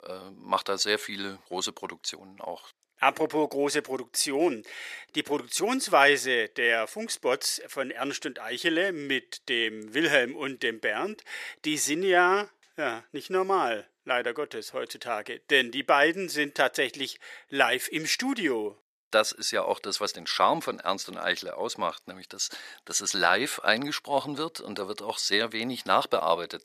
äh, macht da sehr viele... Große Produktionen auch. Apropos große Produktion. Die Produktionsweise der Funkspots von Ernst und Eichele mit dem Wilhelm und dem Bernd, die sind ja, ja nicht normal, leider Gottes heutzutage. Denn die beiden sind tatsächlich live im Studio. Das ist ja auch das, was den Charme von Ernst und Eichle ausmacht, nämlich dass, dass es live eingesprochen wird und da wird auch sehr wenig nachbearbeitet